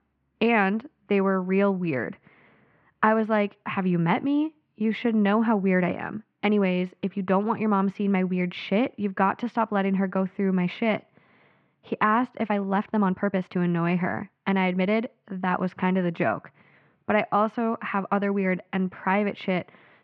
and they were real weird. I was like, Have you met me? You should know how weird I am. Anyways, if you don't want your mom seeing my weird shit, you've got to stop letting her go through my shit. He asked if I left them on purpose to annoy her. And I admitted that was kind of the joke. But I also have other weird and private shit.